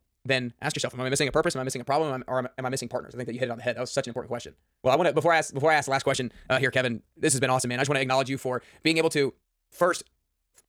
then ask yourself am i missing a purpose am i missing a problem am I, or am I, am I missing partners i think that you hit it on the head that was such an important question well i want to before i ask before i ask the last question uh, here kevin this has been awesome man i just want to acknowledge you for being able to First,